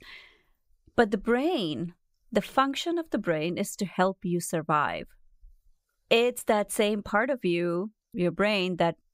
But the brain, the function of the brain is to help you survive. It's that same part of you. Your brain that